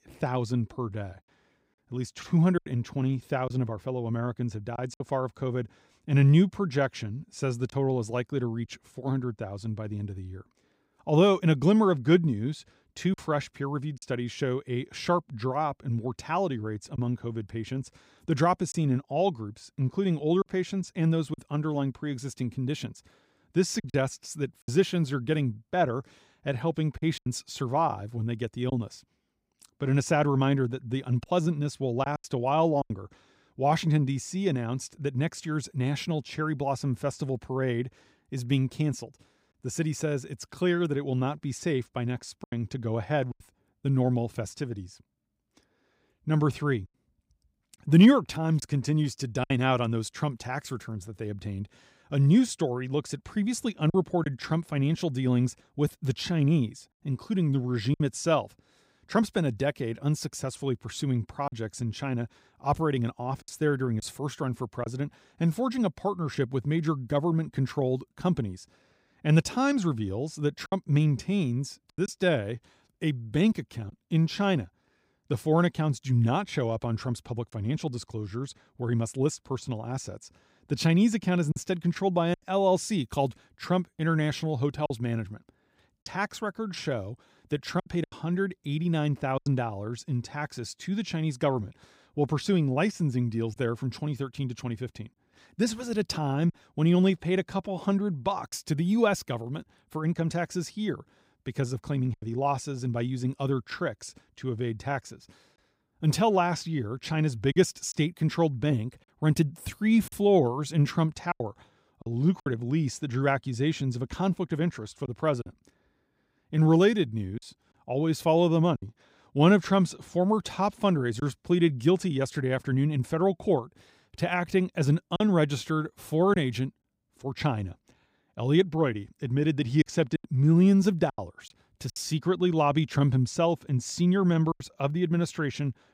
per day. At least 220,000 of our fellow Americans have died so far of COVID, and a new projection says the total is likely to reach 400,000 by the end of the year. Although, in a glimmer of good news, two fresh peer reviewed studies show a sharp drop in mortality rates among COVID patients, the drop is seen in all groups, including older patients and those with underlying pre existing conditions. This suggests that physicians are getting better at helping patients survive when they get the illness. But in a sad reminder that the unpleasantness will last a while longer, Washington DC. announced that next year's National Cherry Blossom Festival parade is being canceled. The city says it's clear that it will not be safe by next spring to go ahead with the normal festivities. Number three. The New York Times continues to dine out on those Trump tax returns that they obtained. A new story looks at previously unreported Trump financial dealings with the Chinese, including the regime itself. Trump spent a decade unsuccessfully pursuing projects in China, operating an office there during his first run for president, and forging a partnership with major government controlled companies. And the Times reveals that Trump maintains, to this day, a bank account in China. The foreign accounts do not show up on Trump's public financial disclosures, where he must list personal assets. The Chinese account is instead controlled by an LLC called Trump International Hotels Management. Tax records show that Trump paid $189,000 in taxes to the Chinese government while pursuing licensing deals there from 2013 to 2015. This was at a time when he only paid a couple hundred bucks to the U.S. government for income taxes here because of claiming heavy losses and by using other tricks to evade taxes. Until last year, China's biggest state controlled bank rented three floors in Trump Tower, a lucrative lease that drew accusations of a conflict of interest for the president. In related news, always follow the money, one of Trump's former top fundraisers pleaded guilty yesterday afternoon in federal court to acting as an unregistered foreign agent for China. Elliot Brody admitted that he accepted millions of dollars to secretly lobby Trump himself and senior members of the administration